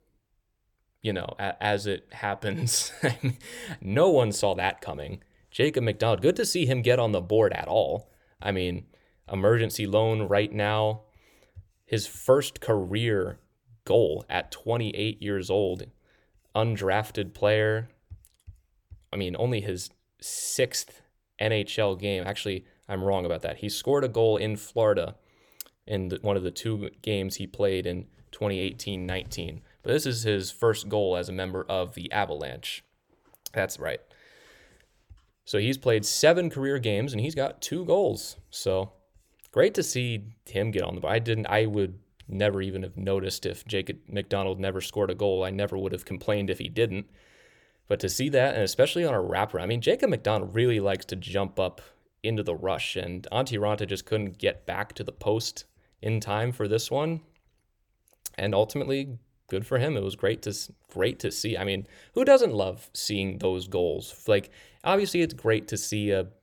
You know, as it happens, no one saw that coming. Jacob McDonald, good to see him get on the board at all. I mean, emergency loan right now. His first career goal at 28 years old undrafted player i mean only his sixth nhl game actually i'm wrong about that he scored a goal in florida in the, one of the two games he played in 2018-19 but this is his first goal as a member of the avalanche that's right so he's played seven career games and he's got two goals so great to see him get on the ball. i didn't i would Never even have noticed if Jacob McDonald never scored a goal. I never would have complained if he didn't. But to see that, and especially on a wraparound, I mean, Jacob McDonald really likes to jump up into the rush, and Auntie Ranta just couldn't get back to the post in time for this one. And ultimately, good for him. It was great to, great to see. I mean, who doesn't love seeing those goals? Like, obviously, it's great to see a